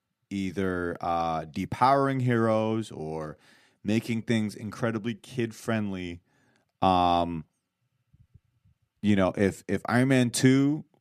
either uh, depowering heroes or making things incredibly kid friendly. Um, you know, if if Iron Man Two